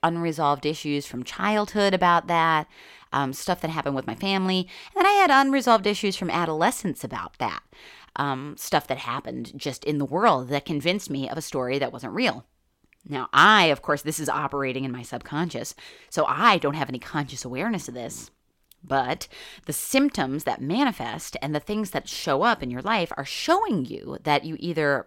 unresolved issues from childhood about that, um, stuff that happened with my family. And I had unresolved issues from adolescence about that, um, stuff that happened just in the world that convinced me of a story that wasn't real. Now, I, of course, this is operating in my subconscious. So I don't have any conscious awareness of this. But the symptoms that manifest and the things that show up in your life are showing you that you either